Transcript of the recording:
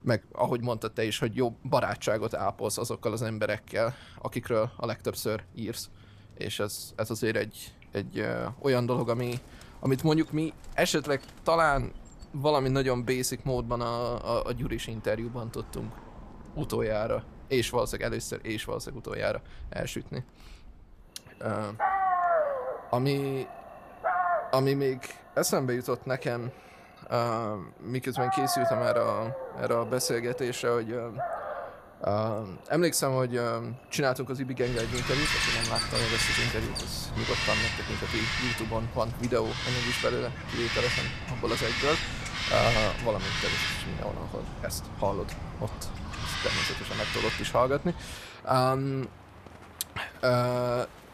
meg ahogy mondtad te is, hogy jó barátságot ápolsz azokkal az emberekkel, akikről a legtöbbször írsz. És ez, ez azért egy, egy olyan dolog, ami, amit mondjuk mi esetleg talán valami nagyon basic módban a, a Gyuris interjúban tudtunk utoljára és valószínűleg először, és valószínűleg utoljára elsütni. Uh, ami, ami még eszembe jutott nekem, uh, miközben készültem erre a, erre a beszélgetésre, hogy uh, uh, emlékszem, hogy uh, csináltunk az Ibigengel egy interjút, aki nem látta még azt az interjút, az nyugodtan megtekintheti, YouTube-on van videóanyag is belőle, kivételesen abból az egyből, uh, valamint természetesen mindenhol, ahol ezt hallod ott, azt természetesen meg tudod is hallgatni. Um,